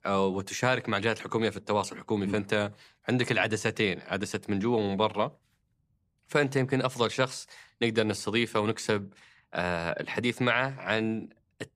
أو وتشارك مع الجهات الحكوميه في التواصل الحكومي م. فانت عندك العدستين عدسه من جوا ومن برا فانت يمكن افضل شخص نقدر نستضيفه ونكسب الحديث معه عن